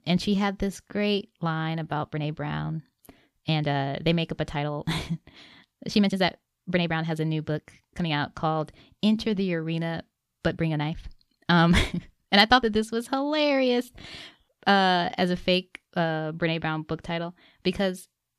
and she had this great line about Brene Brown, and uh, they make up a title. she mentions that Brene Brown has a new book coming out called "Enter the Arena, but Bring a Knife," um, and I thought that this was hilarious uh, as a fake uh, Brene Brown book title because